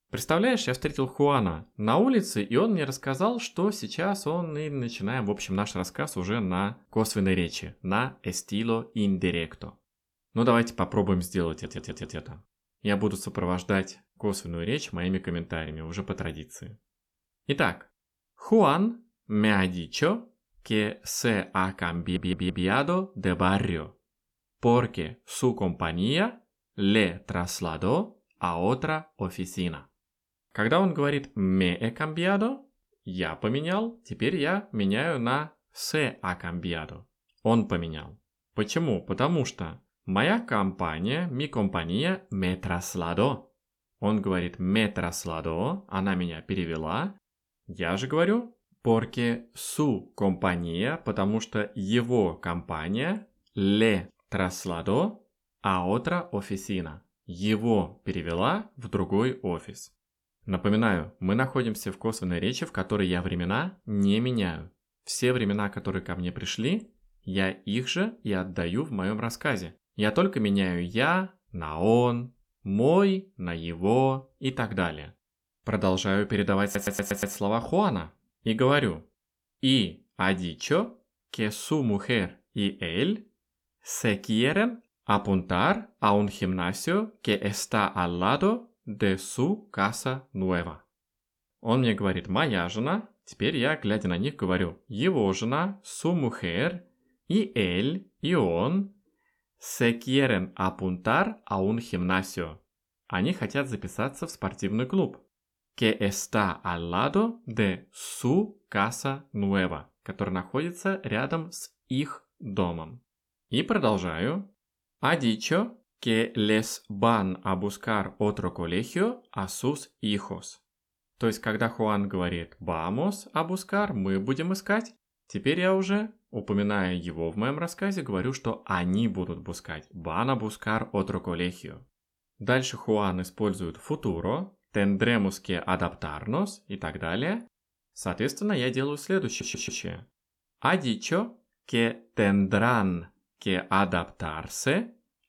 Представляешь, я встретил Хуана на улице, и он мне рассказал, что сейчас он и начинаем, в общем, наш рассказ уже на косвенной речи, на estilo indirecto. Ну, давайте попробуем сделать это. Я буду сопровождать косвенную речь моими комментариями, уже по традиции. Итак, Хуан me ha dicho que se ha cambiado de barrio porque su compañía le trasladó a otra oficina. Когда он говорит ме ha cambiado, я поменял, теперь я меняю на se ha cambiado. Он поменял. Почему? Потому что моя компания, ми компания, ме trasladó. Он говорит ме trasladó, она меня перевела. Я же говорю, ПОРКЕ СУ КОМПАНИЯ, ПОТОМУ ЧТО ЕГО КОМПАНИЯ ЛЕ ТРАСЛАДО otra ОФИСИНА. ЕГО ПЕРЕВЕЛА В ДРУГОЙ ОФИС. Напоминаю, мы находимся в косвенной речи, в которой я времена не меняю. Все времена, которые ко мне пришли, я их же и отдаю в моем рассказе. Я только меняю Я на Он, Мой на Его и так далее. Продолжаю передавать слова Хуана и говорю... И ha dicho que su mujer y él se quieren apuntar a un gimnasio que está al lado de su casa nueva. Он мне говорит «моя жена». Теперь я, глядя на них, говорю «его жена, su mujer y él y он se quieren apuntar a un gimnasio". Они хотят записаться в спортивный клуб, Que está al lado de su casa nueva, которая находится рядом с их домом. И продолжаю: Ha dicho que les van a buscar otro colegio a sus hijos. То есть, когда Хуан говорит vamos a buscar, мы будем искать. Теперь я уже упоминая его в моем рассказе, говорю, что они будут искать. Van a buscar otro colegio. Дальше Хуан использует futuro тендремуске адаптарнос и так далее. Соответственно, я делаю следующее. А дичо ке тендран ке адаптарсе